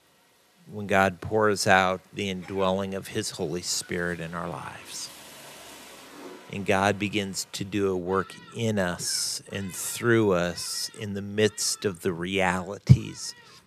when God pours out the indwelling of his holy spirit in our lives and God begins to do a work in us and through us in the midst of the realities